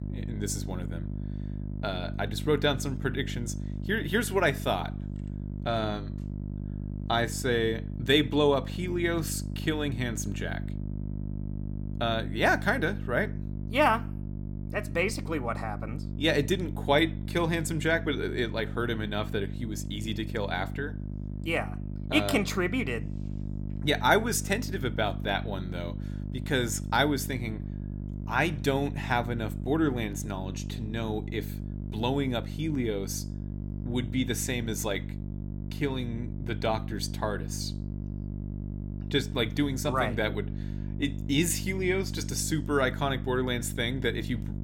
and this is one of them uh i just wrote down some predictions here here's what i thought um i say they blow up helios killing handsome jack uh yeah kind of right yeah that's basically what happens yeah it didn't quite kill handsome jack but it, it like hurt him enough that he was easy to kill after yeah it uh, contributed yeah i was tentative about that one though because i was thinking i don't have enough borderlands knowledge to know if blowing up helios would be the same as like killing the doctor's tardis just like doing something right. that would it is helios just a super iconic borderlands thing that if you b-